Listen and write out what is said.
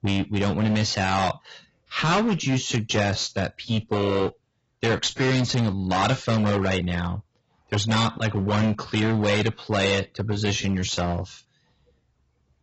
We we don't want to miss out. How would you suggest that people they're experiencing a lot of FOMO right now. There's not like one clear way to play it to position yourself.